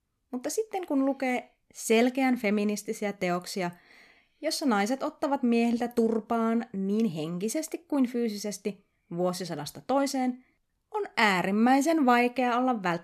Mutta sitten kun lukee selkeän feministisiä teoksia, jossa naiset ottavat miehiltä turpaan niin henkisesti kuin fyysisesti vuosisadasta toiseen, on äärimmäisen vaikea olla